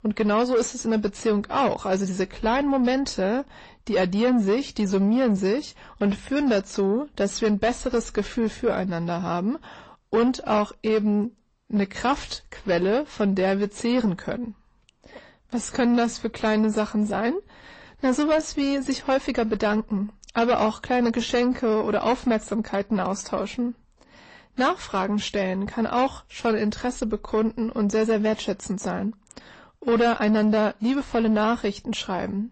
Und genauso ist es in der Beziehung auch, also diese kleinen Momente, die addieren sich, die summieren sich und führen dazu, dass wir ein besseres Gefühl füreinander haben. Und auch eben eine Kraftquelle, von der wir zehren können. Was können das für kleine Sachen sein? Na, sowas wie sich häufiger bedanken, aber auch kleine Geschenke oder Aufmerksamkeiten austauschen. Nachfragen stellen kann auch schon Interesse bekunden und sehr, sehr wertschätzend sein. Oder einander liebevolle Nachrichten schreiben,